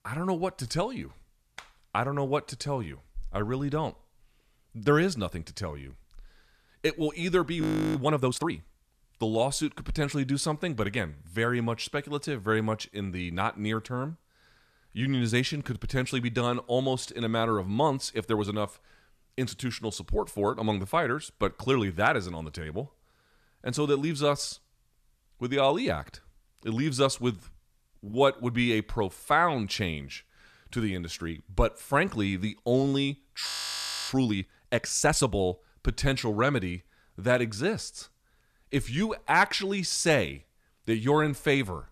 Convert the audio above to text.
I don't know what to tell you. I don't know what to tell you. I really don't. There is nothing to tell you. It will either be one of those three. The lawsuit could potentially do something, but again, very much speculative, very much in the not near term. Unionization could potentially be done almost in a matter of months if there was enough institutional support for it among the fighters, but clearly that isn't on the table. And so that leaves us with the Ali Act. It leaves us with what would be a profound change to the industry, but frankly, the only truly accessible potential remedy that exists. If you actually say that you're in favor